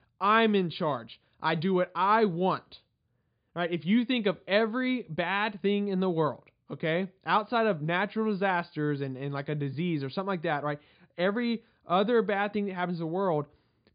I'm in charge i do what i want right if you think of every bad thing in the world okay outside of natural disasters and, and like a disease or something like that right every other bad thing that happens in the world